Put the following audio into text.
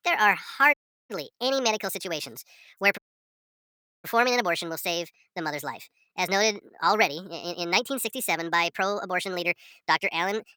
there are hardly any medical situations. Where performing an abortion will save the mother's life. As noted already in, in 1967 by pro abortion leader Dr. Alan